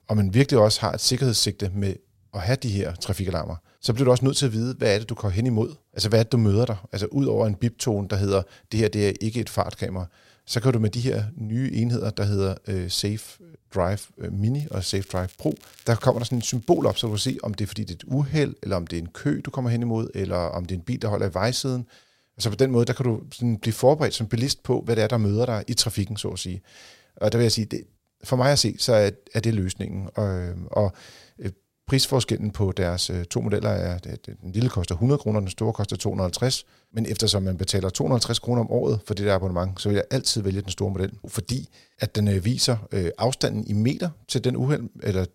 og man virkelig også har et sikkerhedssigte med at have de her trafikalarmer, så bliver du også nødt til at vide, hvad er det, du går hen imod? Altså hvad er det, du møder dig? Altså ud over en tone, der hedder, det her det er ikke et fartkamera, så kan du med de her nye enheder, der hedder Safe Drive Mini og Safe Drive Pro, der kommer der sådan en symbol op, så du kan se, om det er fordi, det er et uheld, eller om det er en kø, du kommer hen imod, eller om det er en bil, der holder i vejsiden. Altså på den måde, der kan du sådan blive forberedt som bilist på, hvad det er, der møder dig i trafikken, så at sige. Og der vil jeg sige, det for mig at se, så er det løsningen. Og... og Prisforskellen på deres to modeller er, at den lille koster 100 kroner, og den store koster 250, men eftersom man betaler 250 kroner om året for det der abonnement, så vil jeg altid vælge den store model, fordi at den viser afstanden i meter til den uheld eller